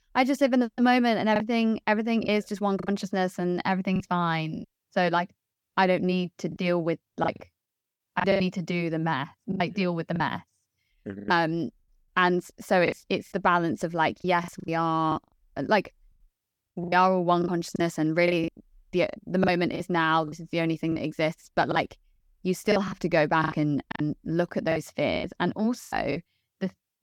I just live in the moment and everything everything is just one consciousness and everything's fine. So like I don't need to deal with like I don't need to do the mess, like deal with the mess. Mm-hmm. Um and so it's it's the balance of like yes we are like we are all one consciousness and really the the moment is now this is the only thing that exists but like you still have to go back and and look at those fears and also the